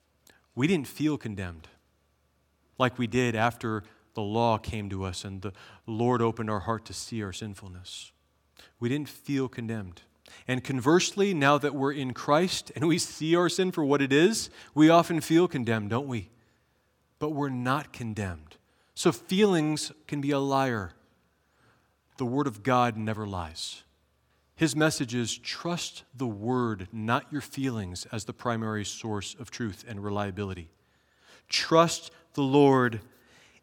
we didn't feel condemned like we did after the law came to us and the Lord opened our heart to see our sinfulness. We didn't feel condemned. And conversely, now that we're in Christ and we see our sin for what it is, we often feel condemned, don't we? But we're not condemned. So, feelings can be a liar. The Word of God never lies. His message is trust the Word, not your feelings, as the primary source of truth and reliability. Trust the Lord.